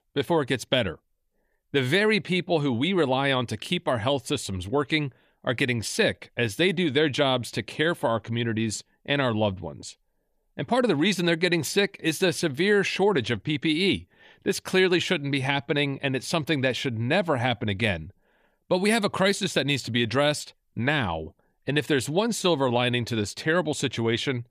before it gets better. The very people who we rely on to keep our health systems working. Are getting sick as they do their jobs to care for our communities and our loved ones. And part of the reason they're getting sick is the severe shortage of PPE. This clearly shouldn't be happening, and it's something that should never happen again. But we have a crisis that needs to be addressed now. And if there's one silver lining to this terrible situation,